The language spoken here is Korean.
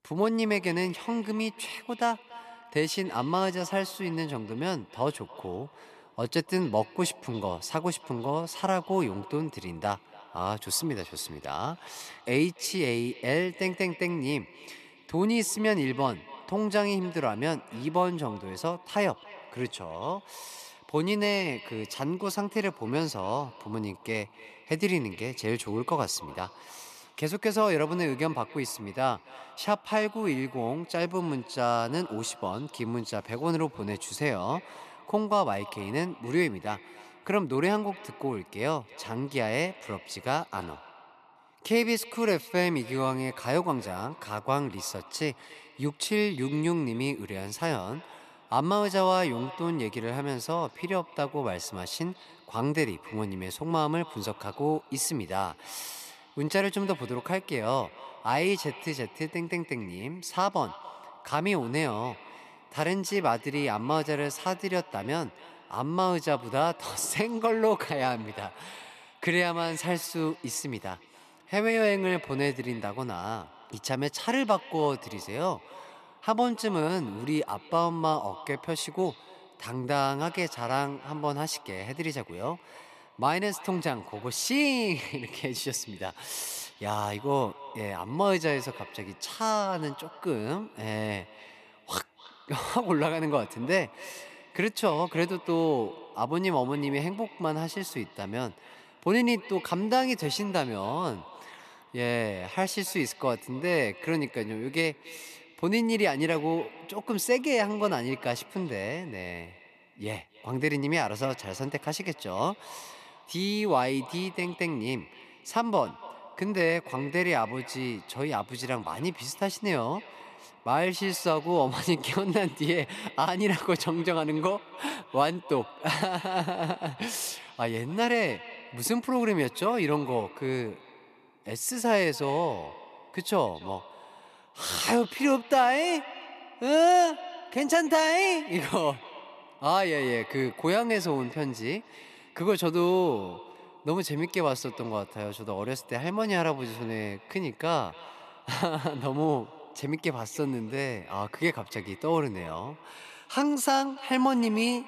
부모님에게는 현금이 최고다. 대신 안마의자 살수 있는 정도면 더 좋고 어쨌든 먹고 싶은 거 사고 싶은 거 사라고 용돈 드린다. 아 좋습니다 좋습니다. H A L 땡땡땡님 돈이 있으면 1번 통장이 힘들어하면 2번 정도에서 타협. 그렇죠. 본인의 그 잔고 상태를 보면서 부모님께 해드리는 게 제일 좋을 것 같습니다. 계속해서 여러분의 의견 받고 있습니다. 샵8910 짧은 문자는 50원, 긴 문자 100원으로 보내주세요. 콩과 마이케이는 무료입니다. 그럼 노래 한곡 듣고 올게요. 장기하의 부럽지가 않어. 케 b 비스쿨 fm 이기왕의 가요광장 가광 리서치 6766 님이 의뢰한 사연 안마의자와 용돈 얘기를 하면서 필요 없다고 말씀하신 광대리 부모님의 속마음을 분석하고 있습니다. 문자를 좀더 보도록 할게요. 아이 제트 제트 땡땡땡님 4번 감이 오네요. 다른 집 아들이 안마의자를 사드렸다면 안마의자보다 더센 걸로 가야 합니다. 그래야만 살수 있습니다. 해외여행을 보내드린다거나 이참에 차를 바꿔드리세요. 한번쯤은 우리 아빠 엄마 어깨 펴시고 당당하게 자랑 한번 하시게 해드리자고요 마이너스 통장 고고씽 이렇게 해주셨습니다. 야 이거 예 안마의자에서 갑자기 차는 조금 예. 확확 확 올라가는 것 같은데 그렇죠. 그래도 또 아버님 어머님이 행복만 하실 수 있다면 본인이 또 감당이 되신다면 예 하실 수 있을 것 같은데 그러니까요 이게 본인 일이 아니라고 조금 세게 한건 아닐까 싶은데 네예 광대리님이 알아서 잘 선택하시겠죠 dyd 땡땡님 3번 근데 광대리 아버지 저희 아버지랑 많이 비슷하시네요 말 실수하고 어머니께 혼난 뒤에 아니라고 정정하는 거 완독 아 옛날에 무슨 프로그램이었죠? 이런 거, 그, S사에서, 그쵸? 뭐, 아유, 필요 없다잉? 응? 어? 괜찮다잉? 이거. 아, 예, 예. 그, 고향에서 온 편지. 그걸 저도 너무 재밌게 봤었던 것 같아요. 저도 어렸을 때 할머니, 할아버지 손에 크니까, 너무. 재밌게 봤었는데 아 그게 갑자기 떠오르네요. 항상 할머님이